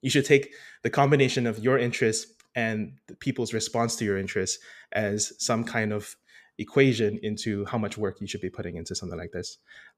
you should take the combination of your interests and the people's response to your interests as some kind of equation into how much work you should be putting into something like this.